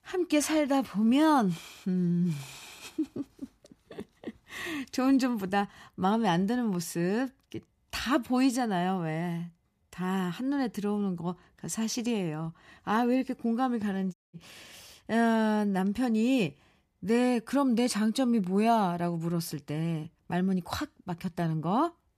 함께 살다 보면. 음... 좋은 점보다 마음에 안 드는 모습. 다 보이잖아요, 왜. 다 한눈에 들어오는 거 사실이에요. 아, 왜 이렇게 공감이 가는지. 어, 남편이, 내, 네, 그럼 내 장점이 뭐야? 라고 물었을 때, 말문이 콱 막혔다는 거.